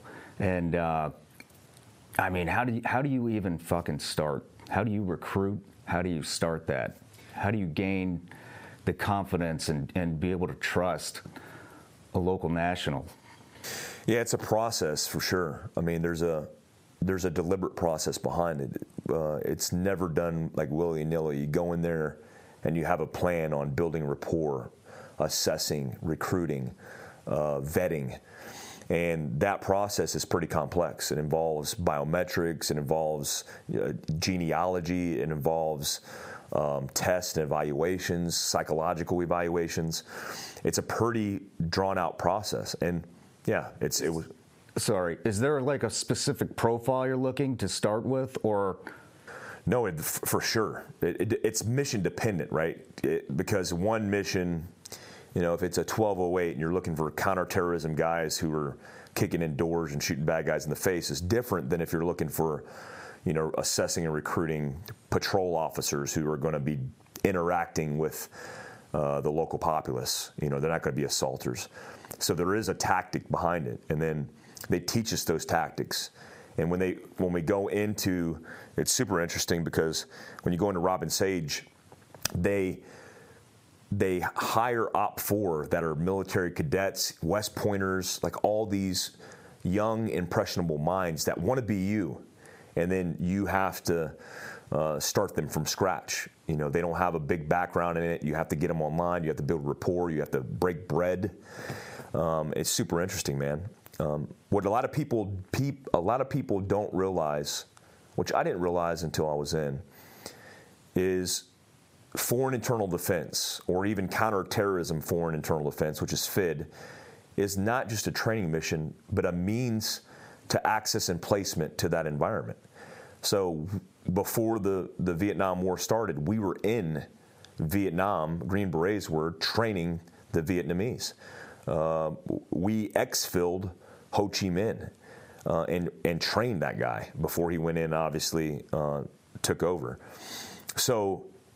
and uh, i mean, how do, you, how do you even fucking start? how do you recruit? how do you start that? how do you gain the confidence and, and be able to trust a local national? yeah, it's a process for sure. i mean, there's a, there's a deliberate process behind it. Uh, it's never done like willy-nilly. you go in there and you have a plan on building rapport, assessing, recruiting, uh, vetting, and that process is pretty complex. It involves biometrics. It involves uh, genealogy. It involves um, tests and evaluations, psychological evaluations. It's a pretty drawn-out process. And yeah, it's it was. Sorry, is there like a specific profile you're looking to start with, or no? It f- for sure, it, it, it's mission-dependent, right? It, because one mission, you know, if it's a twelve oh eight, and you're looking for counterterrorism guys who are Kicking in doors and shooting bad guys in the face is different than if you're looking for, you know, assessing and recruiting patrol officers who are going to be interacting with uh, the local populace. You know, they're not going to be assaulters. So there is a tactic behind it, and then they teach us those tactics. And when they when we go into it's super interesting because when you go into Robin Sage, they they hire op4 that are military cadets west pointers like all these young impressionable minds that want to be you and then you have to uh, start them from scratch you know they don't have a big background in it you have to get them online you have to build rapport you have to break bread um, it's super interesting man um, what a lot of people pe- a lot of people don't realize which i didn't realize until i was in is foreign internal defense or even counterterrorism foreign internal defense which is fid is not just a training mission but a means to access and placement to that environment so before the, the vietnam war started we were in vietnam green berets were training the vietnamese uh, we ex-filled ho chi minh uh, and, and trained that guy before he went in and obviously uh, took over so